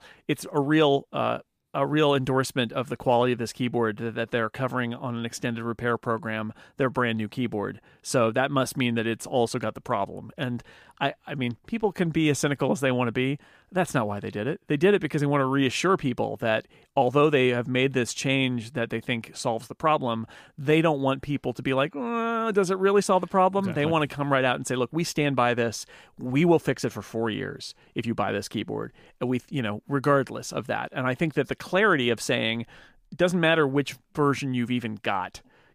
it's a real uh a real endorsement of the quality of this keyboard that they're covering on an extended repair program their brand new keyboard so that must mean that it's also got the problem and i i mean people can be as cynical as they want to be that's not why they did it. They did it because they want to reassure people that although they have made this change that they think solves the problem, they don't want people to be like, oh, "Does it really solve the problem?" Exactly. They want to come right out and say, "Look, we stand by this. We will fix it for four years if you buy this keyboard. And we, you know, regardless of that." And I think that the clarity of saying, "It doesn't matter which version you've even got,